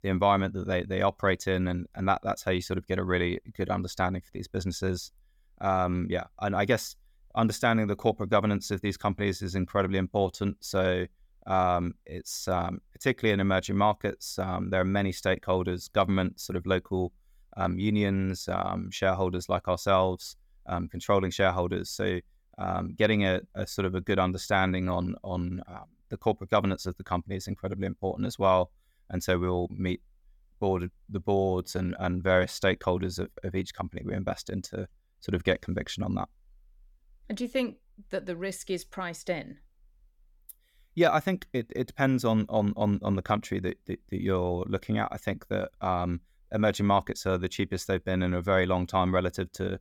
the environment that they they operate in and and that that's how you sort of get a really good understanding for these businesses um, yeah and I guess understanding the corporate governance of these companies is incredibly important so um, it's um, particularly in emerging markets um, there are many stakeholders governments sort of local um, unions um, shareholders like ourselves um, controlling shareholders so um, getting a, a sort of a good understanding on on uh, the corporate governance of the company is incredibly important as well. And so we'll meet board, the boards and, and various stakeholders of, of each company we invest in to sort of get conviction on that. And do you think that the risk is priced in? Yeah, I think it, it depends on, on on on the country that, that, that you're looking at. I think that um, emerging markets are the cheapest they've been in a very long time relative to